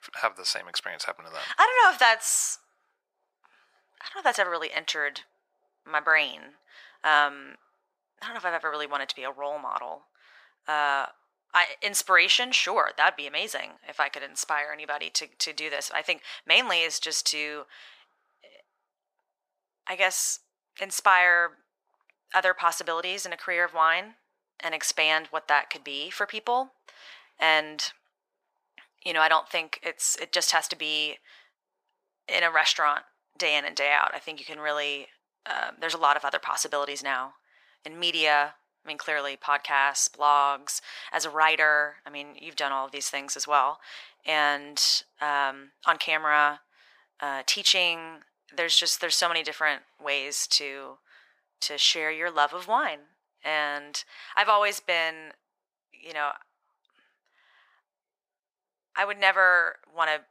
have the same experience happen to them i don't know if that's i don't know if that's ever really entered my brain. Um, I don't know if I've ever really wanted to be a role model. Uh, I, inspiration, sure, that'd be amazing if I could inspire anybody to to do this. I think mainly is just to, I guess, inspire other possibilities in a career of wine and expand what that could be for people. And you know, I don't think it's it just has to be in a restaurant day in and day out. I think you can really. Um, there's a lot of other possibilities now in media i mean clearly podcasts blogs as a writer i mean you've done all of these things as well and um, on camera uh, teaching there's just there's so many different ways to to share your love of wine and i've always been you know i would never want to